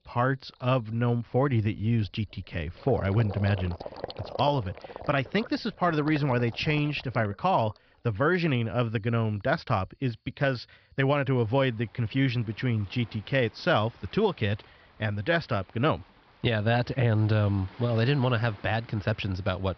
parts of gnome 40 that use gtk 4 i wouldn't imagine it's all of it. But I think this is part of the reason why they changed, if I recall, the versioning of the GNOME desktop is because they wanted to avoid the confusion between GTK itself, the toolkit, and the desktop GNOME. Yeah, that and, um, well, they didn't want to have bad conceptions about what